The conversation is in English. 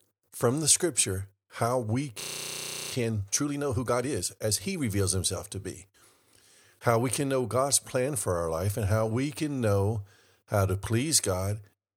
from the scripture how we can truly know who God is as he reveals himself to be, how we can know God's plan for our life, and how we can know how to please God